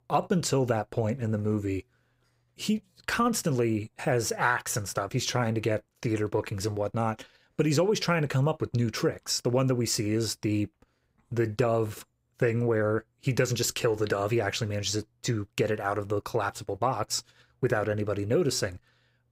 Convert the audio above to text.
up until that point in the movie, he constantly has acts and stuff. He's trying to get theater bookings and whatnot, but he's always trying to come up with new tricks. The one that we see is the the dove. Thing where he doesn't just kill the dove, he actually manages to, to get it out of the collapsible box without anybody noticing.